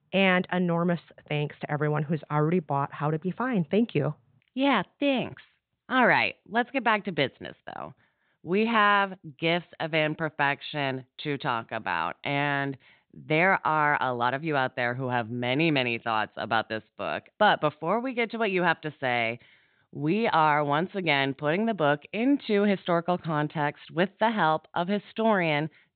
And enormous thanks to everyone who's already bought How to Be Fine. Thank you. Yeah, thanks. All right, let's get back to business though. We have Gifts of Imperfection to talk about. And there are a lot of you out there who have many, many thoughts about this book. But before we get to what you have to say, we are once again putting the book into historical context with the help of historian